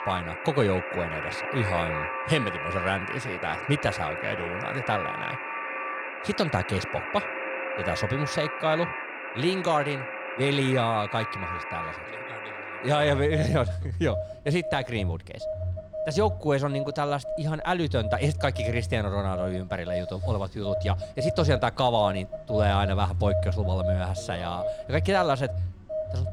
painaa koko joukkueen edessä ihan hemmetimoisen räntiin siitä, että mitä sä oikein duunaat ja tälleen näin. Sitten on tämä case poppa ja tämä sopimusseikkailu. Lingardin veli ja kaikki mahdolliset tällaiset. Lingardin veli. Ja, ja, ja, ja, jo. ja sitten tämä Greenwood case. Tässä joukkueessa on niinku tällaista ihan älytöntä, ja kaikki Cristiano Ronaldo ympärillä jutu, olevat jutut, ja, ja sitten tosiaan tämä kavaani tulee aina vähän poikkeusluvalla myöhässä, Joo. ja, ja kaikki tällaiset. Tässä on